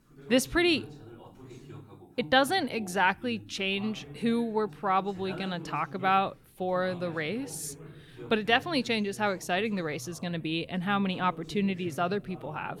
this pretty it doesn't exactly change who we're probably going to talk about for the race, but it definitely changes how exciting the race is going to be and how many opportunities other people